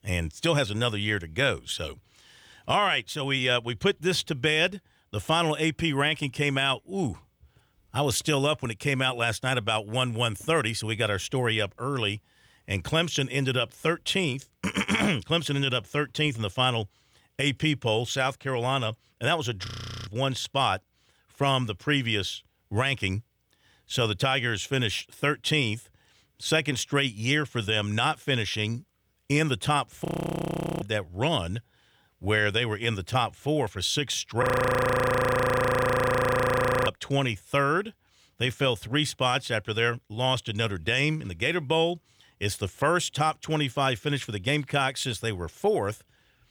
and still has another year to go so all right so we, uh, we put this to bed the final ap ranking came out ooh i was still up when it came out last night about 1 130 so we got our story up early And Clemson ended up 13th. Clemson ended up 13th in the final AP poll, South Carolina. And that was a drop of one spot from the previous ranking. So the Tigers finished 13th. Second straight year for them not finishing in the top four. had that run where they were in the top four for six straight up 23rd. They fell three spots after their loss to Notre Dame in the Gator Bowl. It's the first top 25 finish for the Gamecocks since they were fourth